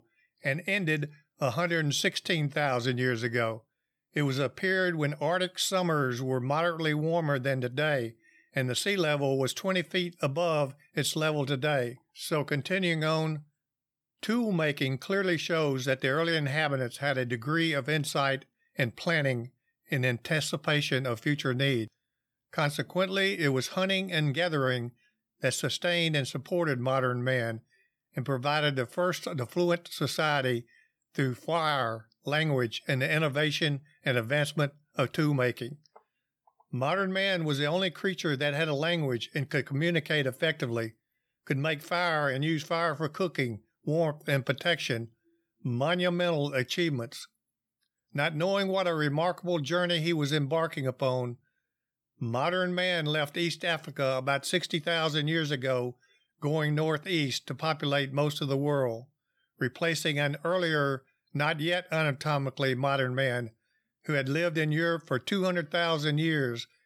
and ended 116,000 years ago. It was a period when Arctic summers were moderately warmer than today. And the sea level was 20 feet above its level today. So, continuing on, tool making clearly shows that the early inhabitants had a degree of insight and planning in anticipation of future needs. Consequently, it was hunting and gathering that sustained and supported modern man and provided the first affluent society through fire, language, and the innovation and advancement of tool making. Modern man was the only creature that had a language and could communicate effectively, could make fire and use fire for cooking, warmth, and protection, monumental achievements. Not knowing what a remarkable journey he was embarking upon, modern man left East Africa about 60,000 years ago, going northeast to populate most of the world, replacing an earlier, not yet anatomically modern man, who had lived in Europe for 200,000 years